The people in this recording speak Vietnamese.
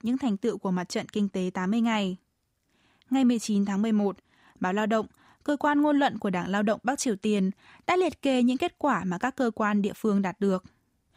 những thành tựu của mặt trận kinh tế 80 ngày. Ngày 19 tháng 11, Báo Lao động – cơ quan ngôn luận của Đảng Lao động Bắc Triều Tiên, đã liệt kê kế những kết quả mà các cơ quan địa phương đạt được.